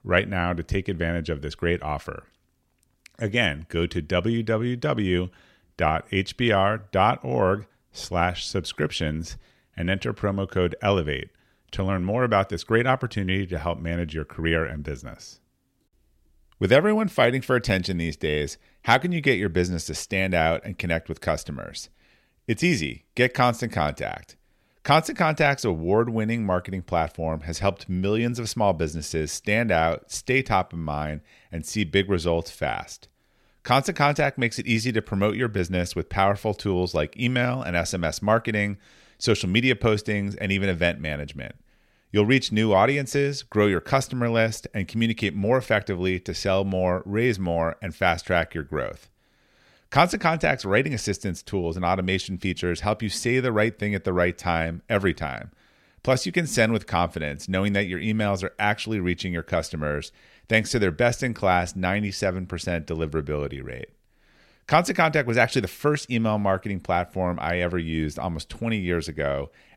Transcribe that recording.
right now to take advantage of this great offer. Again, go to www.hbr.org/slash/subscriptions and enter promo code Elevate to learn more about this great opportunity to help manage your career and business. With everyone fighting for attention these days, how can you get your business to stand out and connect with customers? It's easy. Get Constant Contact. Constant Contact's award winning marketing platform has helped millions of small businesses stand out, stay top of mind, and see big results fast. Constant Contact makes it easy to promote your business with powerful tools like email and SMS marketing, social media postings, and even event management. You'll reach new audiences, grow your customer list, and communicate more effectively to sell more, raise more, and fast track your growth. Constant Contact's writing assistance tools and automation features help you say the right thing at the right time every time. Plus, you can send with confidence, knowing that your emails are actually reaching your customers thanks to their best in class 97% deliverability rate. Constant Contact was actually the first email marketing platform I ever used almost 20 years ago,